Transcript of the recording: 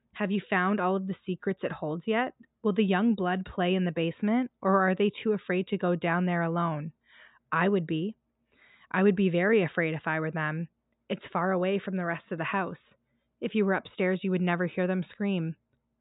have you found all of the secrets it holds yet will the young blood play in the basement or are they too afraid to go down there alone I would be. I would be very afraid if I were them. It's far away from the rest of the house. If you were upstairs, you would never hear them scream.